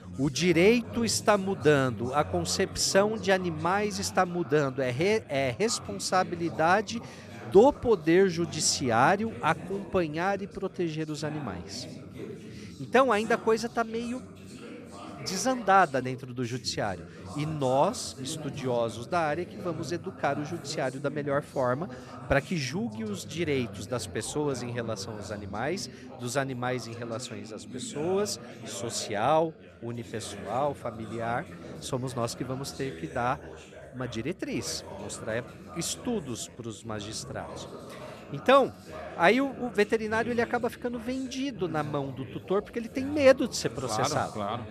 o direito está mudando, a concepção de animais está mudando, é, re, é responsabilidade do Poder Judiciário acompanhar e proteger os animais. Então, ainda a coisa está meio desandada dentro do judiciário. E nós, estudiosos da área, é que vamos educar o judiciário da melhor forma, para que julgue os direitos das pessoas em relação aos animais, dos animais em relações às pessoas, social, unipessoal, familiar, somos nós que vamos ter que dar uma diretriz, mostrar estudos para os magistrados. Então, Aí o, o veterinário ele acaba ficando vendido na mão do tutor porque ele tem medo de ser processado. Claro, claro.